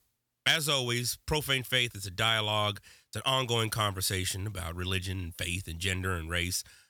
as always, profane faith is a dialogue, it's an ongoing conversation about religion, and faith, and gender and race.